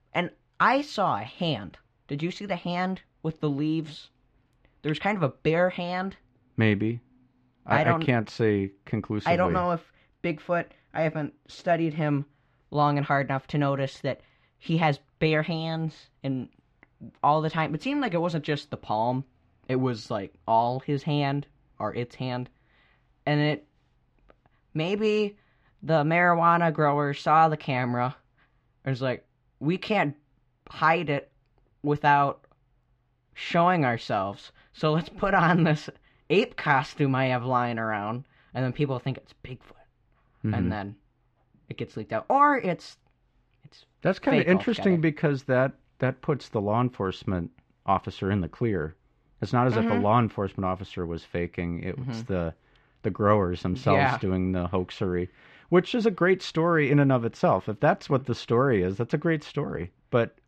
And I saw a hand. Did you see the hand with the leaves? There's kind of a bare hand. Maybe. I, I, don't, I can't say conclusively. I don't know if Bigfoot i haven't studied him long and hard enough to notice that he has bare hands and all the time it seemed like it wasn't just the palm it was like all his hand or its hand and it maybe the marijuana grower saw the camera and was like we can't hide it without showing ourselves so let's put on this ape costume i have lying around and then people think it's bigfoot Mm-hmm. And then it gets leaked out, or it's it's that's fake kind of interesting because that, that puts the law enforcement officer in the clear. It's not as mm-hmm. if the law enforcement officer was faking it was mm-hmm. the the growers themselves yeah. doing the hoaxery, which is a great story in and of itself. If that's what the story is, that's a great story. but